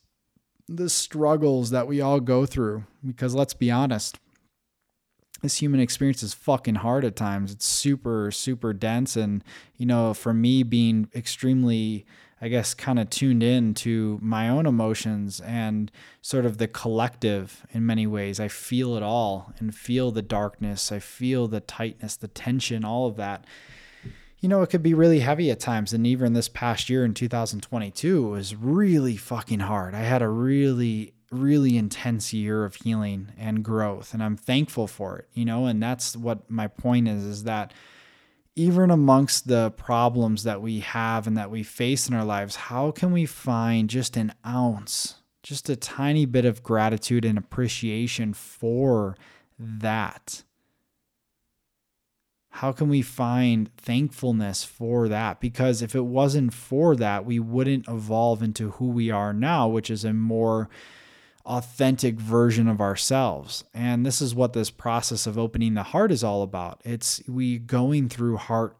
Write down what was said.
the struggles that we all go through. Because let's be honest this human experience is fucking hard at times it's super super dense and you know for me being extremely i guess kind of tuned in to my own emotions and sort of the collective in many ways i feel it all and feel the darkness i feel the tightness the tension all of that you know it could be really heavy at times and even in this past year in 2022 it was really fucking hard i had a really really intense year of healing and growth and I'm thankful for it you know and that's what my point is is that even amongst the problems that we have and that we face in our lives how can we find just an ounce just a tiny bit of gratitude and appreciation for that how can we find thankfulness for that because if it wasn't for that we wouldn't evolve into who we are now which is a more Authentic version of ourselves. And this is what this process of opening the heart is all about. It's we going through